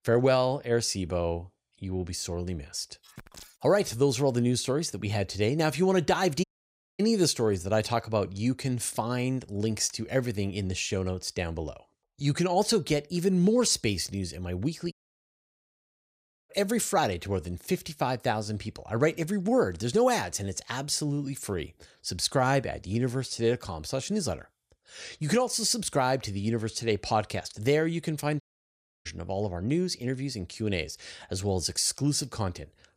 farewell, Arecibo. You will be sorely missed all right those are all the news stories that we had today now if you want to dive deeper any of the stories that i talk about you can find links to everything in the show notes down below you can also get even more space news in my weekly out every friday to more than 55000 people i write every word there's no ads and it's absolutely free subscribe at universetoday.com slash newsletter you can also subscribe to the Universe Today podcast. There you can find version of all of our news, interviews and Q&As, as well as exclusive content.